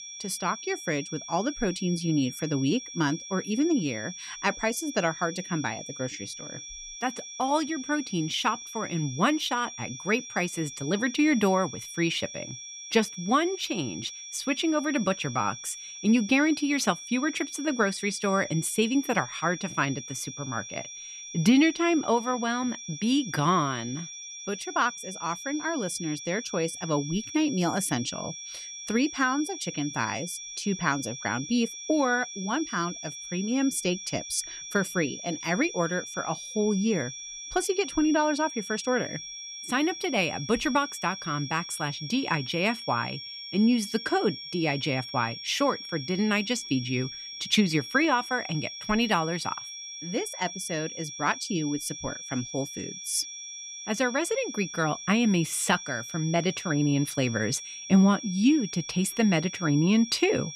to stock your fridge with all the proteins you need for the week, month or even the year at prices that are hard to come by at the grocery store. That's all your protein shopped for in one shot at great prices delivered to your door with free shipping. Just one change, switching over to ButcherBox, and you guarantee yourself fewer trips to the grocery store and savings that are hard to find at the supermarket. Dinner time overwhelm be gone. Butcherbox is offering our listeners their choice of a weeknight meal essential: three pounds of chicken thighs, two pounds of ground beef, or one pound of premium steak tips for free in every order for a whole year. Plus, you get twenty dollars off your first order. Sign up today at butcherbox.com/dijfy and use the code Dijfy, short for "Didn't I Just Feed You," to choose your free offer and get twenty dollars off. This episode is brought to you with support from Whole Foods as a resident greek girl i am a sucker for mediterranean flavors and want you to taste the mediterranean too